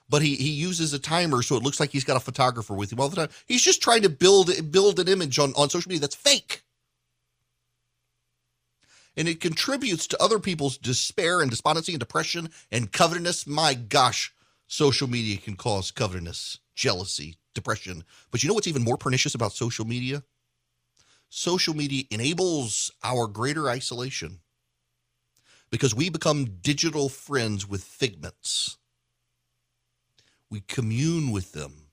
but he, he uses a timer, so it looks like he's got a photographer with him all the time. He's just trying to build build an image on on social media that's fake. And it contributes to other people's despair and despondency and depression and covetousness. My gosh, social media can cause covetousness, jealousy, depression. But you know what's even more pernicious about social media? Social media enables our greater isolation. Because we become digital friends with figments. We commune with them.